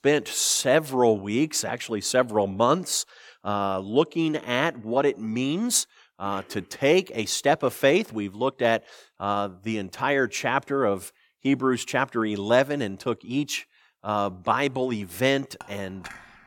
several weeks, actually several months, uh, looking at what it means uh, to take a step of faith. We've looked at uh, the entire chapter of Hebrews, chapter 11, and took each uh, Bible event and